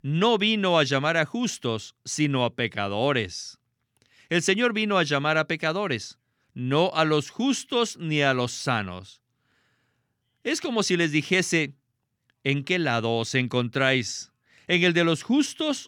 no vino a llamar a justos, sino a pecadores. El Señor vino a llamar a pecadores, no a los justos ni a los sanos. Es como si les dijese, ¿en qué lado os encontráis? ¿En el de los justos